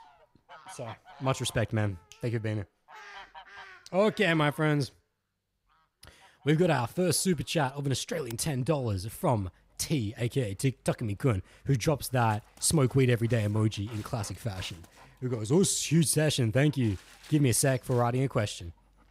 So much respect, man. Thank you for being here. Okay, my friends. We've got our first super chat of an Australian $10 from T, aka Takumi Kun, who drops that smoke weed everyday emoji in classic fashion, who goes, Oh, huge session. Thank you. Give me a sec for writing a question.